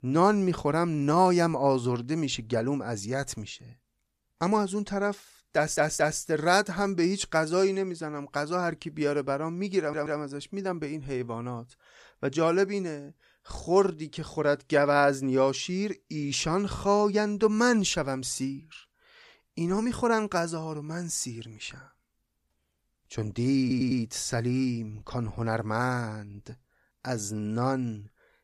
نان میخورم نایم آزرده میشه گلوم اذیت میشه اما از اون طرف دست رد هم به هیچ غذایی نمیزنم غذا هر کی بیاره برام میگیرم ازش میدم به این حیوانات و جالب اینه خوردی که خورد گوزن یا شیر ایشان خایند و من شوم سیر اینا میخورن غذا رو من سیر میشم چون دید سلیم کان هنرمند از نان